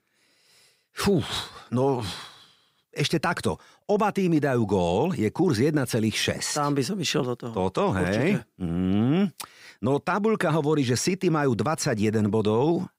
Fú, no ešte takto. Oba týmy dajú gól, je kurz 1,6. Tam by som išiel do toho. Toto, hej. Mm. No tabulka hovorí, že City majú 21 bodov